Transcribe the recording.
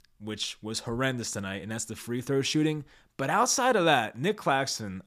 which was horrendous tonight, and that's the free throw shooting. But outside of that, Nick Claxton,